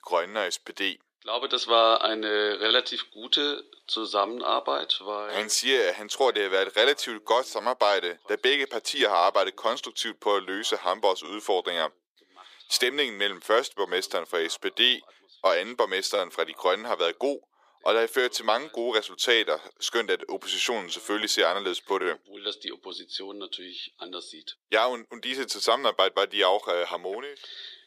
grønne og SPD. Jeg tror, det var en relativt samarbejde. Han siger, at han tror, at det har været et relativt godt samarbejde, da begge partier har arbejdet konstruktivt på at løse Hamburgs udfordringer. Stemningen mellem førsteborgmesteren fra SPD og andenborgmesteren fra De Grønne har været god, og der har ført til mange gode resultater. Skønt, at oppositionen selvfølgelig ser anderledes på det. Ja, og un- un- disse til samarbejde var de også uh, harmoniske.